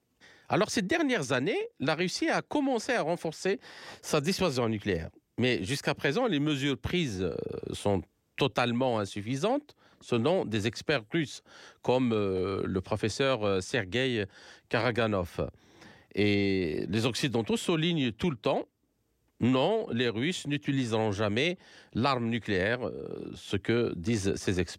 Alors, ces dernières années, la Russie a commencé à renforcer sa dissuasion nucléaire mais jusqu'à présent les mesures prises sont totalement insuffisantes selon des experts russes comme le professeur sergueï karaganov et les occidentaux soulignent tout le temps non les russes n'utiliseront jamais l'arme nucléaire ce que disent ces